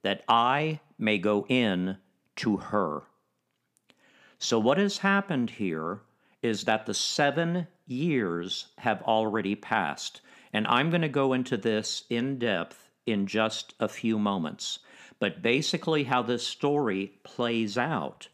that I may go in to her. So, what has happened here? Is that the seven years have already passed. And I'm gonna go into this in depth in just a few moments. But basically, how this story plays out